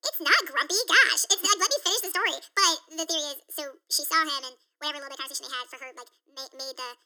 It's not grumpy, gosh! It's like let me finish the story. But the theory is, so she saw him, and whatever little bit of conversation they had for her, like made made the